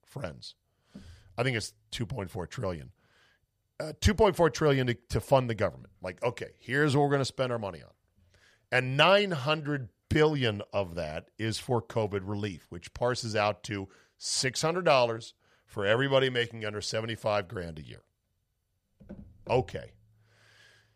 friends? i think it's 2.4 trillion. Uh, 2.4 trillion to, to fund the government. like, okay, here's what we're going to spend our money on. And nine hundred billion of that is for COVID relief, which parses out to six hundred dollars for everybody making under seventy-five grand a year. Okay,